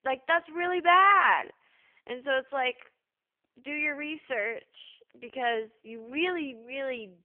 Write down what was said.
like, that's really bad. And so it's like, do your research because you really really